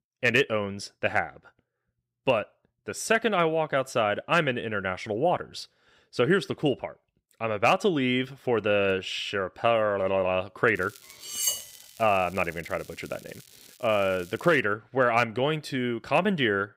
and it owns the HAB. But the second I walk outside, I'm in international waters. So, here's the cool part I'm about to leave for the Sherpa Cry- put- let- let- let- let- crater. Uh, I'm not even going to try to butcher that name. Uh, the crater where I'm going to commandeer